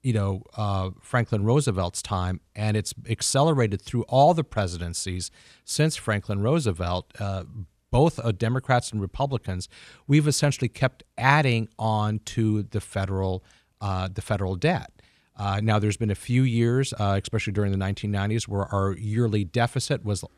you know uh, franklin roosevelt's time and it's accelerated through all the presidencies since franklin roosevelt uh, both uh, democrats and republicans we've essentially kept adding on to the federal, uh, the federal debt uh, now there's been a few years, uh, especially during the 1990s, where our yearly deficit was